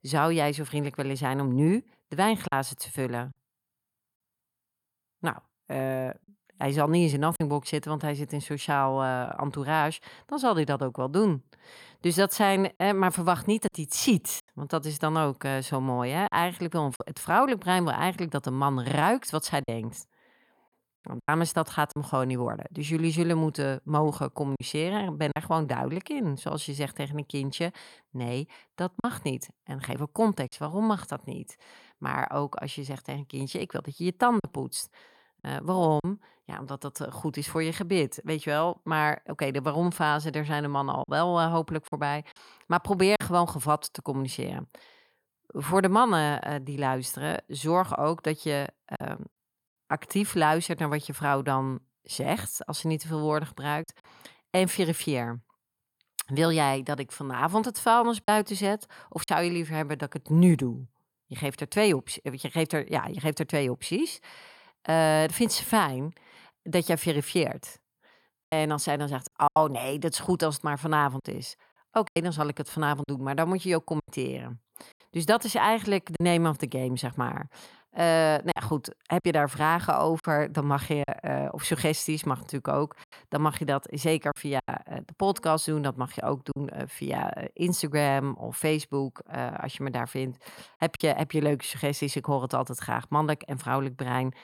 zou jij zo vriendelijk willen zijn om nu de wijnglazen te vullen? Nou, uh, hij zal niet in zijn nothingbox zitten, want hij zit in een sociaal uh, entourage, dan zal hij dat ook wel doen. Dus dat zijn, uh, maar verwacht niet dat hij het ziet, want dat is dan ook uh, zo mooi. Hè? Eigenlijk wil het vrouwelijk brein wil eigenlijk dat een man ruikt wat zij denkt dames dat gaat hem gewoon niet worden. Dus jullie zullen moeten mogen communiceren en ben er gewoon duidelijk in. Zoals je zegt tegen een kindje, nee, dat mag niet. En geef een context waarom mag dat niet. Maar ook als je zegt tegen een kindje, ik wil dat je je tanden poetst. Uh, waarom? Ja, omdat dat goed is voor je gebit, weet je wel. Maar oké, okay, de waarom-fase, daar zijn de mannen al wel uh, hopelijk voorbij. Maar probeer gewoon gevat te communiceren. Voor de mannen uh, die luisteren, zorg ook dat je uh, Actief luistert naar wat je vrouw dan zegt, als ze niet te veel woorden gebruikt. En verifieer. Wil jij dat ik vanavond het vuilnis buiten zet? Of zou je liever hebben dat ik het nu doe? Je geeft er twee opties. Vindt ze fijn dat jij verifieert. En als zij dan zegt: Oh nee, dat is goed als het maar vanavond is. Oké, okay, dan zal ik het vanavond doen, maar dan moet je je ook committeren. Dus dat is eigenlijk de name of the game, zeg maar. Uh, nou ja, goed, heb je daar vragen over, dan mag je, uh, of suggesties? Mag natuurlijk ook. Dan mag je dat zeker via uh, de podcast doen. Dat mag je ook doen uh, via Instagram of Facebook. Uh, als je me daar vindt. Heb je, heb je leuke suggesties? Ik hoor het altijd graag. Mannelijk en vrouwelijk brein